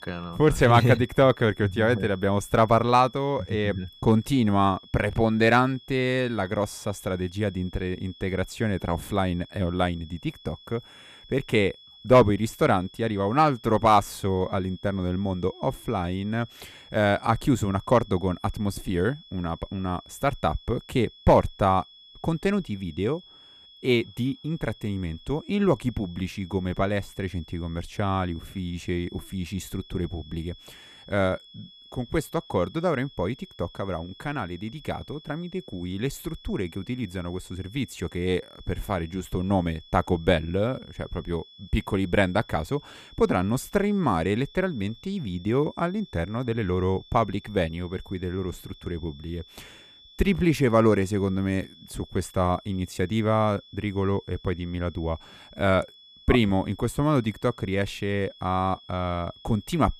No? Forse manca TikTok perché ultimamente ne abbiamo straparlato e continua preponderante la grossa strategia di integrazione tra offline e online di TikTok, perché dopo i ristoranti arriva un altro passo all'interno del mondo offline, eh, ha chiuso un accordo con Atmosphere, una, una startup che porta contenuti video e di intrattenimento in luoghi pubblici come palestre, centri commerciali, uffici, uffici, strutture pubbliche eh, con questo accordo da ora in poi TikTok avrà un canale dedicato tramite cui le strutture che utilizzano questo servizio che per fare giusto un nome Taco Bell, cioè proprio piccoli brand a caso potranno streammare letteralmente i video all'interno delle loro public venue, per cui delle loro strutture pubbliche Triplice valore secondo me su questa iniziativa, Drigolo, e poi dimmi la tua. Uh, primo, in questo modo TikTok riesce a, uh, continuare a